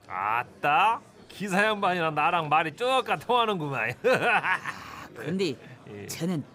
아따 기사 양반이랑 나랑 말이 쪼 같아 하는구만. 아, 근데 저는 예.